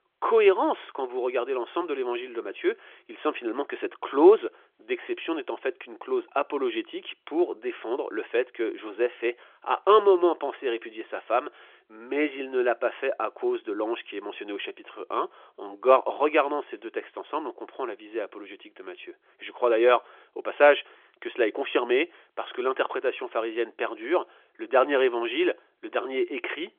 Cohérence quand vous regardez l'ensemble de l'évangile de Matthieu, il semble finalement que cette clause d'exception n'est en fait qu'une clause apologétique pour défendre le fait que Joseph ait à un moment pensé répudier sa femme, mais il ne l'a pas fait à cause de l'ange qui est mentionné au chapitre 1. En regardant ces deux textes ensemble, on comprend la visée apologétique de Matthieu. Je crois d'ailleurs au passage que cela est confirmé parce que l'interprétation pharisienne perdure. Le dernier évangile. Le dernier écrit,